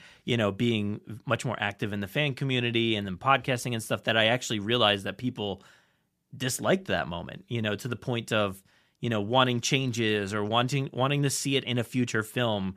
you know, being much more active in the fan community and then podcasting and stuff. That I actually realized that people disliked that moment you know to the point of you know wanting changes or wanting wanting to see it in a future film